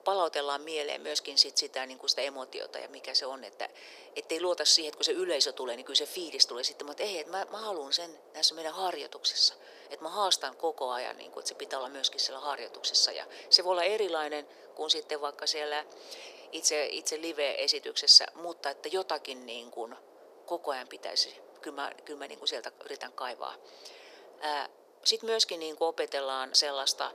palautellaan mieleen myöskin sit sitä niin – sitä emotiota ja mikä se on. Että ei luota siihen, että kun se yleisö tulee, niin kyllä se fiilis tulee – sitten. Mä, että ei, että mä, mä haluan sen näissä meidän harjoituksissa. Mä haastan koko ajan, niin kun, että se pitää olla myöskin – siellä harjoituksessa. Ja se voi olla erilainen kuin sitten vaikka siellä itse, itse live-esityksessä, mutta – että jotakin niin kun, koko ajan pitäisi, kyllä mä, kyllä mä niin sieltä yritän kaivaa. Äh, sitten myöskin niin opetellaan sellaista,